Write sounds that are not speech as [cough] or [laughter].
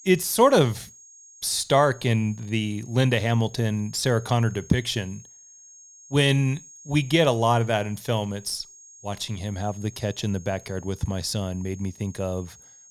[laughs] it's sort of Stark in the Linda Hamilton, Sarah Connor depiction. When we get a lot of that in film, it's watching him have the catch in the backyard with my son made me think of